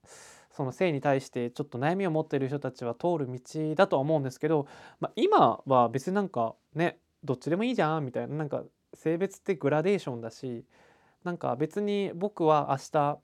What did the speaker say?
その性に対してちょっと悩みを持っている人たちは通る道だとは思うんですけど、まあ、今は別になんかねどっちでもいいじゃんみたいな,なんか性別ってグラデーションだし。なんか別に僕は明日